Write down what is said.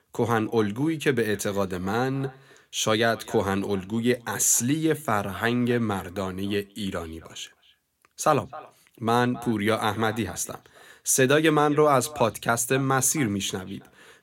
کوهن الگویی که به اعتقاد من شاید کوهن الگوی اصلی فرهنگ مردانه ایرانی باشه. سلام من پوریا احمدی هستم. صدای من رو از پادکست مسیر میشنوید.